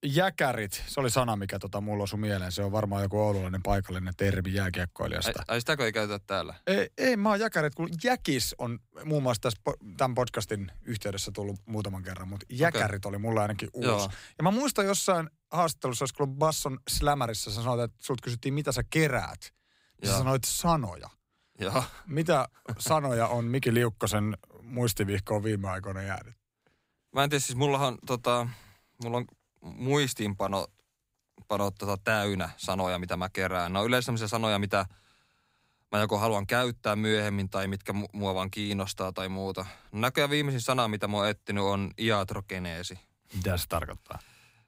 jäkärit, se oli sana, mikä tota mulla osui mieleen. Se on varmaan joku oululainen paikallinen termi jääkiekkoilijasta. Ai, ai sitäkö ei käytetä täällä? Ei, ei, mä oon jäkärit, kun jäkis on muun muassa täs, tämän podcastin yhteydessä tullut muutaman kerran, mutta jäkärit okay. oli mulla ainakin uusi. Joo. Ja mä muistan jossain haastattelussa, jos ollut Basson slämärissä, sanoit, että sinut kysyttiin, mitä sä keräät. Ja Joo. sä sanoit sanoja. Joo. Mitä sanoja on Miki Liukkasen muistivihkoon viime aikoina jäänyt? Mä en tiiä, siis mullahan tota, Mulla on muistiinpano pano tota täynnä sanoja, mitä mä kerään. No yleensä sellaisia sanoja, mitä mä joko haluan käyttää myöhemmin tai mitkä mua vaan kiinnostaa tai muuta. Näköjään viimeisin sana, mitä mä oon etsinyt, on iatrogeneesi. Mitä öö, se tarkoittaa?